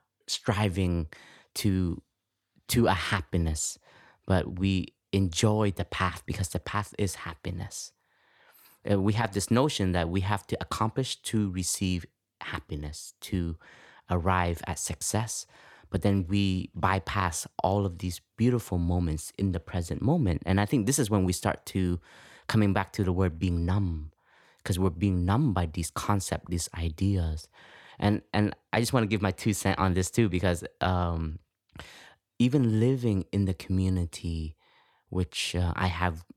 striving to to a happiness, but we enjoy the path because the path is happiness. We have this notion that we have to accomplish to receive happiness, to arrive at success. But then we bypass all of these beautiful moments in the present moment. And I think this is when we start to coming back to the word being numb. Because we're being numb by these concepts, these ideas. And, and I just want to give my two cent on this too, because um, even living in the community, which uh, I have